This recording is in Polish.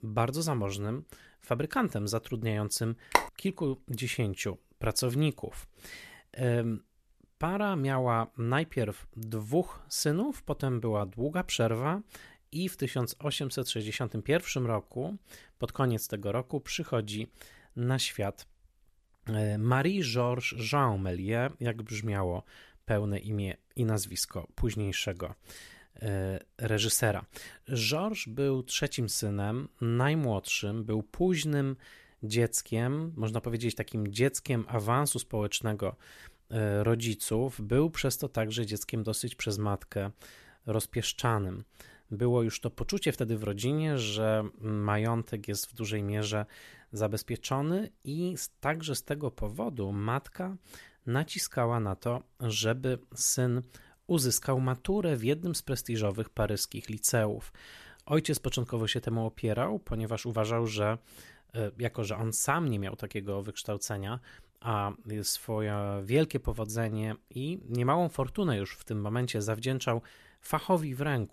bardzo zamożnym fabrykantem, zatrudniającym kilkudziesięciu pracowników. Para miała najpierw dwóch synów, potem była długa przerwa i w 1861 roku, pod koniec tego roku, przychodzi na świat Marie-Georges Jean Melier, jak brzmiało pełne imię i nazwisko późniejszego reżysera. Georges był trzecim synem, najmłodszym, był późnym dzieckiem, można powiedzieć takim dzieckiem awansu społecznego rodziców był przez to także dzieckiem dosyć przez matkę rozpieszczanym. Było już to poczucie wtedy w rodzinie, że majątek jest w dużej mierze zabezpieczony i także z tego powodu matka naciskała na to, żeby syn uzyskał maturę w jednym z prestiżowych paryskich liceów. Ojciec początkowo się temu opierał, ponieważ uważał, że jako że on sam nie miał takiego wykształcenia, a swoje wielkie powodzenie i niemałą fortunę już w tym momencie zawdzięczał fachowi w